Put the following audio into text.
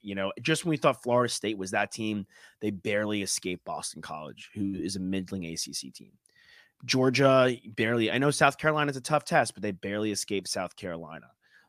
you know just when we thought florida state was that team they barely escaped boston college who is a middling acc team Georgia barely, I know South Carolina is a tough test, but they barely escaped South Carolina.